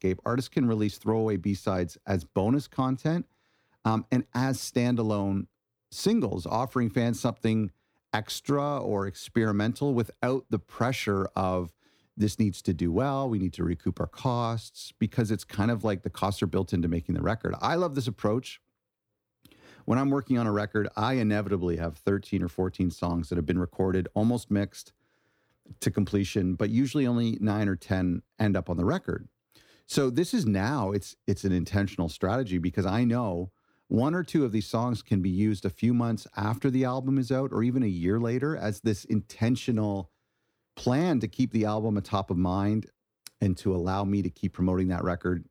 artists can release throwaway B sides as bonus content um, and as standalone singles, offering fans something extra or experimental without the pressure of this needs to do well, we need to recoup our costs, because it's kind of like the costs are built into making the record. I love this approach. When I'm working on a record, I inevitably have 13 or 14 songs that have been recorded, almost mixed to completion, but usually only 9 or 10 end up on the record. So this is now it's it's an intentional strategy because I know one or two of these songs can be used a few months after the album is out or even a year later as this intentional plan to keep the album at top of mind and to allow me to keep promoting that record